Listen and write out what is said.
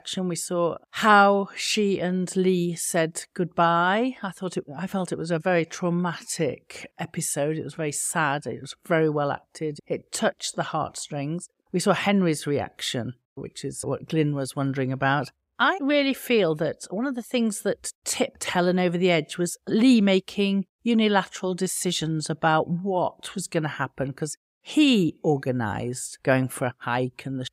We saw how she and Lee said goodbye. I thought it—I felt it was a very traumatic episode. It was very sad. It was very well acted. It touched the heartstrings. We saw Henry's reaction, which is what Glynn was wondering about. I really feel that one of the things that tipped Helen over the edge was Lee making unilateral decisions about what was going to happen because he organised going for a hike and the